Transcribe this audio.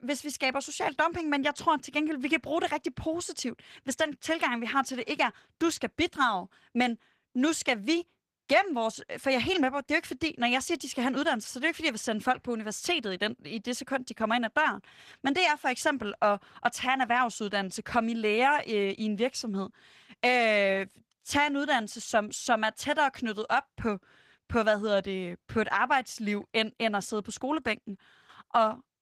hvis vi skaber social domping, men jeg tror at til gengæld, vi kan bruge det rigtig positivt, hvis den tilgang, vi har til det, ikke er, du skal bidrage, men nu skal vi gennem vores... For jeg er helt med på, det er jo ikke fordi, når jeg siger, at de skal have en uddannelse, så er det er jo ikke fordi, jeg vil sende folk på universitetet i, den, i det sekund, de kommer ind ad døren. Men det er for eksempel at, at tage en erhvervsuddannelse, komme i lære øh, i en virksomhed, øh, tage en uddannelse, som, som, er tættere knyttet op på, på, hvad hedder det, på et arbejdsliv, end, end at sidde på skolebænken. Og,